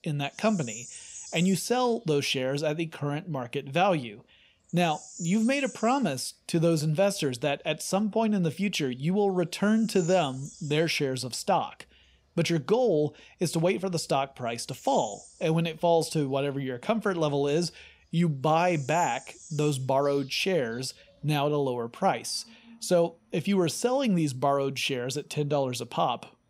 in that company, and you sell those shares at the current market value. Now, you've made a promise to those investors that at some point in the future, you will return to them their shares of stock. But your goal is to wait for the stock price to fall. And when it falls to whatever your comfort level is, you buy back those borrowed shares now at a lower price. So if you were selling these borrowed shares at $10 a pop